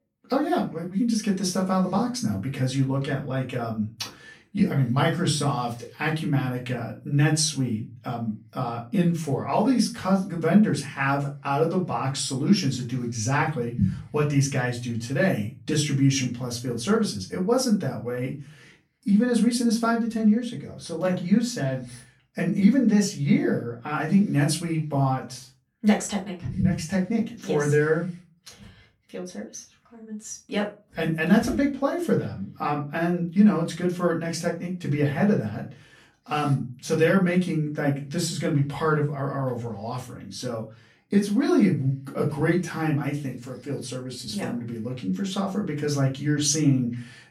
Oh, yeah, we can just get this stuff out of the box now because you look at, like, um, you, I mean, Microsoft, Acumatica, NetSuite, um, uh, Infor, all these cus- vendors have out of the box solutions that do exactly what these guys do today distribution plus field services. It wasn't that way even as recent as five to 10 years ago. So, like yeah. you said, and even this year, uh, I think NetSuite bought Next Technic, Next Technic yes. for their field service requirements yep and and that's a big play for them um, and you know it's good for next technique to be ahead of that um, so they're making like this is going to be part of our, our overall offering so it's really a, a great time i think for a field services yeah. firm to be looking for software because like you're seeing